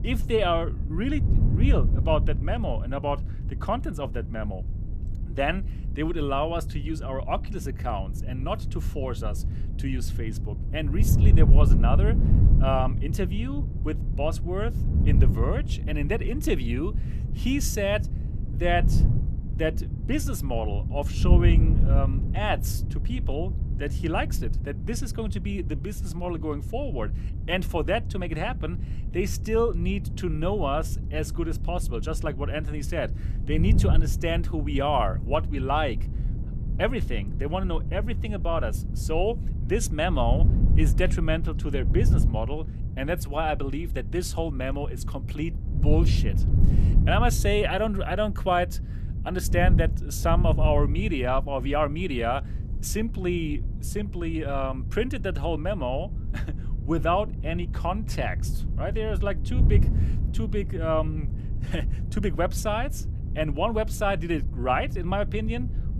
If they are really real about that memo and about the contents of that memo, then they would allow us to use our Oculus accounts and not to force us to use Facebook. And recently, there was another um, interview with Bosworth in The Verge, and in that interview, he said that. That business model of showing um, ads to people that he likes it that this is going to be the business model going forward and for that to make it happen they still need to know us as good as possible just like what Anthony said they need to understand who we are what we like everything they want to know everything about us so this memo is detrimental to their business model and that's why I believe that this whole memo is complete bullshit and I must say I don't I don't quite understand that some of our media or vr media simply simply um, printed that whole memo without any context right there is like two big two big um, two big websites and one website did it right in my opinion